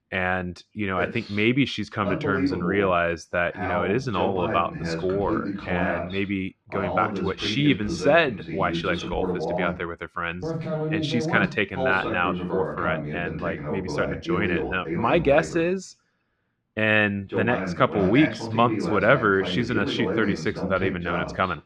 And, you know, I think maybe she's come to terms and realized that, you know, it isn't all about the score. And maybe going back to what she even said, why she likes golf is to be out there with her friends. And she's kind of taken that now at the forefront and like maybe starting to join it. Now, my guess is. And the next couple of weeks, months, whatever, she's in a shoot 36 without even knowing it's coming,